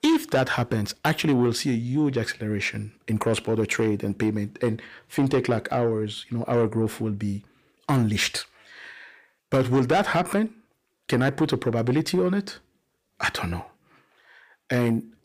if that happens, actually we'll see a huge acceleration in cross-border trade and payment, and fintech like ours, you know, our growth will be unleashed. But will that happen? Can I put a probability on it? I don't know. And